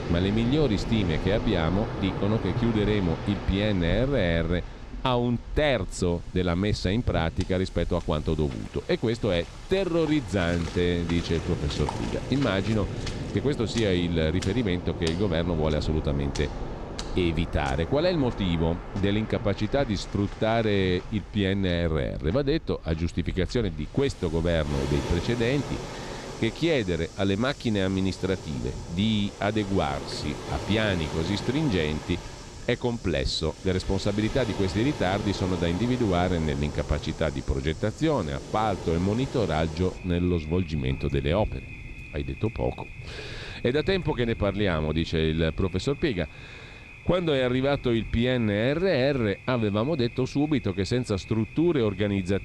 ma le migliori stime che abbiamo dicono che chiuderemo il PNRR a un terzo della messa in pratica rispetto a quanto dovuto e questo è terrorizzante, dice il professor Piga. Immagino che questo sia il riferimento che il governo vuole assolutamente evitare. Qual è il motivo dell'incapacità di sfruttare il PNRR? Va detto a giustificazione di questo governo e dei precedenti che chiedere alle macchine amministrative di adeguarsi a piani così stringenti è Complesso. Le responsabilità di questi ritardi sono da individuare nell'incapacità di progettazione, appalto e monitoraggio nello svolgimento delle opere. Hai detto poco. È da tempo che ne parliamo, dice il professor Piga. Quando è arrivato il PNRR, avevamo detto subito che senza strutture